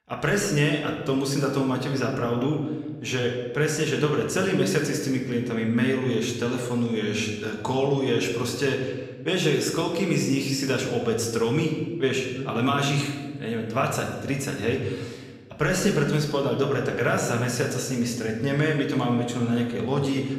A presne, a to musím dať tomu Matevi za pravdu, že presne, že dobre, celý mesiac si s tými klientami mailuješ, telefonuješ, koluješ, proste, vieš, že s koľkými z nich si dáš obec stromy, vieš, ale máš ich, ja neviem, 20, 30, hej. A presne preto sme si povedali, dobre, tak raz za mesiac sa s nimi stretneme, my to máme väčšinou na nejakej lodi,